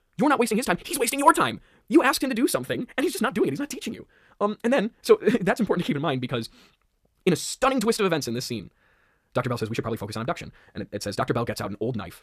You're not wasting his time. He's wasting your time you asked him to do something and he's just not doing it he's not teaching you um, and then so that's important to keep in mind because in a stunning twist of events in this scene dr bell says we should probably focus on abduction and it, it says dr bell gets out an old knife